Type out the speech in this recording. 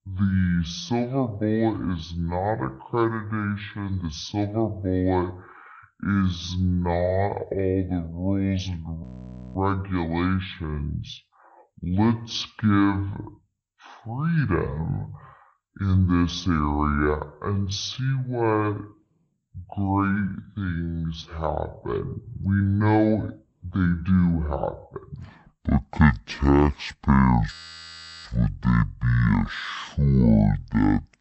the silver bullet is not accreditation the silver bullet is not all the rules and regulations let's give freedom in this area and see what great things happen we know they do happen but could taxpayers would they be assured that